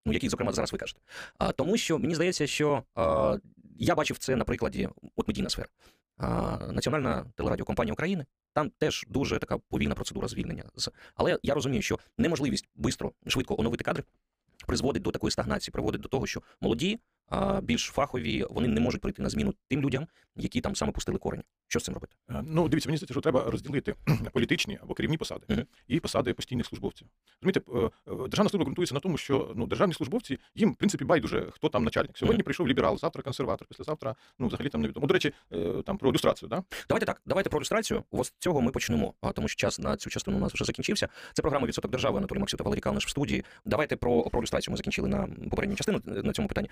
ну, який, зокрема, зараз ви кажете. Тому що мені здається, що я бачив це на прикладі от медійна сфера, національна телерадіокомпанія України. Там теж дуже така повільна процедура звільнення, але я розумію, що неможливість швидко швидко оновити кадри призводить до такої стагнації, приводить до того, що молоді, більш фахові, вони не можуть прийти на зміну тим людям, які там саме пустили корені. Що з цим робити? Uh-huh. Ну, дивіться, мені здається, що треба розділити uh-huh. політичні або керівні посади uh-huh. і посади постійних службовців. Зумієте, державна служба ґрунтується на тому, що ну, державні службовці, їм, в принципі, байдуже, хто там начальник. Сьогодні uh-huh. прийшов ліберал, завтра консерватор, післязавтра. Ну, взагалі, там невідомо. О, до речі, е, там про люстрацію, так? Да? Давайте так, давайте про люстрацію. Ось з цього ми почнемо, а, тому що час на цю частину у нас вже закінчився. Це програма відсоток держави, Анатолій Максюта, Валерій Калниш в студії. Давайте про, про люстрацію ми закінчили на попередню частину на цьому питанні.